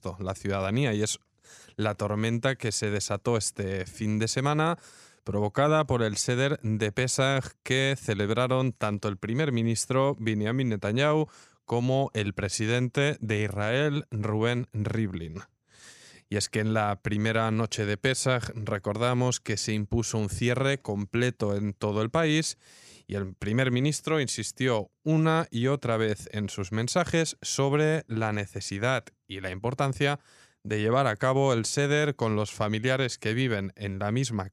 la ciudadanía y es la tormenta que se desató este fin de semana provocada por el seder de Pesaj. que celebraron tanto el primer ministro Benjamin Netanyahu como el presidente de Israel, Rubén Rivlin. Y es que en la primera noche de Pesach recordamos que se impuso un cierre completo en todo el país y el primer ministro insistió una y otra vez en sus mensajes sobre la necesidad y la importancia de llevar a cabo el Seder con los familiares que viven en la misma